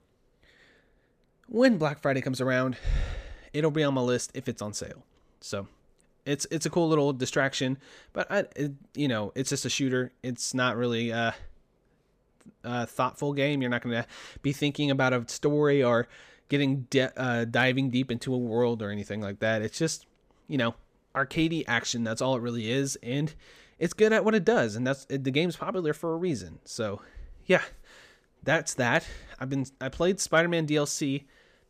when Black Friday comes around, it'll be on my list if it's on sale. So it's it's a cool little distraction, but I, it, you know, it's just a shooter. It's not really a, a thoughtful game. You're not going to be thinking about a story or. Getting de- uh, diving deep into a world or anything like that—it's just, you know, arcadey action. That's all it really is, and it's good at what it does. And that's it, the game's popular for a reason. So, yeah, that's that. I've been—I played Spider-Man DLC,